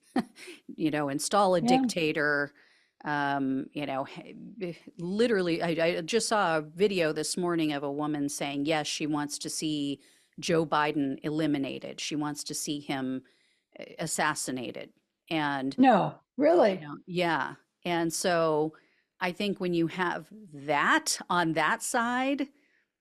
you know, install a yeah. dictator, um, you know, literally, I, I just saw a video this morning of a woman saying, yes, she wants to see Joe Biden eliminated. She wants to see him assassinated. And no, really? You know, yeah. And so i think when you have that on that side